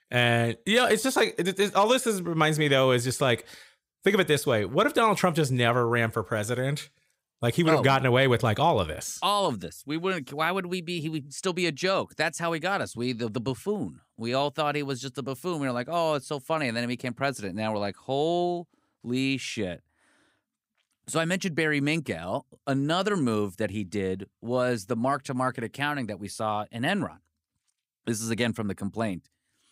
and you know it's just like it, it, it, all this is, reminds me though is just like think of it this way what if donald trump just never ran for president like he would oh, have gotten away with like all of this all of this we wouldn't why would we be he would still be a joke that's how he got us we the, the buffoon we all thought he was just a buffoon we were like oh it's so funny and then he became president now we're like holy shit so i mentioned barry minkow another move that he did was the mark-to-market accounting that we saw in enron this is again from the complaint